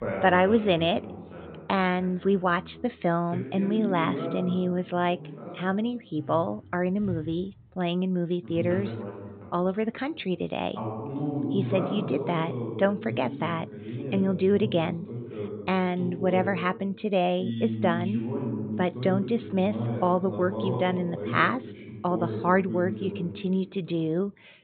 but I was in it. And we watched the film and we left. And he was like, How many people are in a movie playing in movie theaters all over the country today? He said, You did that. Don't forget that. And you'll do it again. And whatever happened today is done. But don't dismiss all the work you've done in the past, all the hard work you continue to do.